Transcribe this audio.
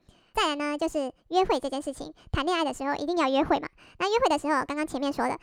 。再来呢，就是约会这件事情，谈恋爱的时候一定要约会嘛。那约会的时候，刚刚前面说的